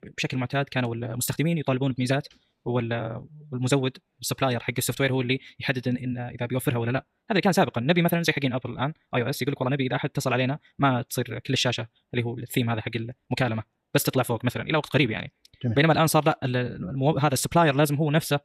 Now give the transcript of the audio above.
بشكل معتاد كانوا المستخدمين يطالبون بميزات والمزود السبلاير حق السوفتوير هو اللي يحدد إن إذا بيوفرها ولا لا هذا اللي كان سابقا نبي مثلا زي حقين أبل الآن أي أو إس والله نبي إذا أحد اتصل علينا ما تصير كل الشاشة اللي هو الثيم هذا حق المكالمة بس تطلع فوق مثلا الى وقت قريب يعني. جميل. بينما الان صار لا المو... هذا السبلاير لازم هو نفسه